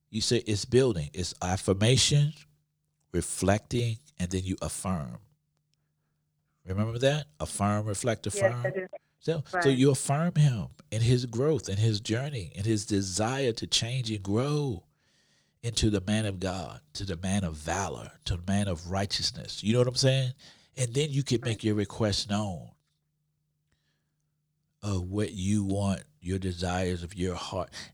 you say it's building, it's affirmation, reflecting, and then you affirm. Remember that? Affirm, reflect, affirm. Yes, so, right. so, you affirm him and his growth and his journey and his desire to change and grow. To the man of God, to the man of valor, to the man of righteousness. You know what I'm saying? And then you can make your request known of what you want, your desires of your heart.